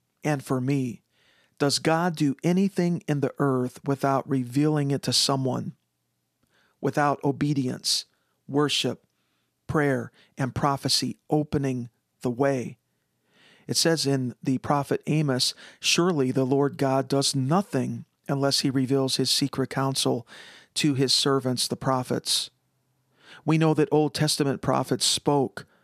and for me. Does God do anything in the earth without revealing it to someone? Without obedience, worship, Prayer and prophecy opening the way. It says in the prophet Amos, Surely the Lord God does nothing unless he reveals his secret counsel to his servants, the prophets. We know that Old Testament prophets spoke